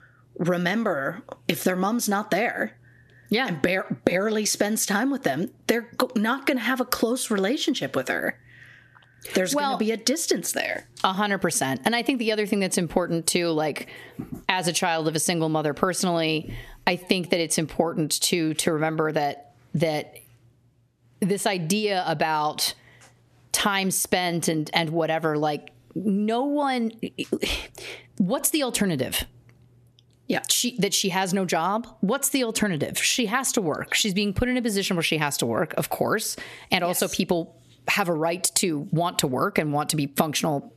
remember if their mom's not there. Yeah, and bar- barely spends time with them. They're go- not going to have a close relationship with her. There's well, going to be a distance there. A hundred percent. And I think the other thing that's important too, like as a child of a single mother, personally, I think that it's important too to remember that that this idea about time spent and and whatever, like no one. What's the alternative? Yeah, that she has no job. What's the alternative? She has to work. She's being put in a position where she has to work, of course. And also, people have a right to want to work and want to be functional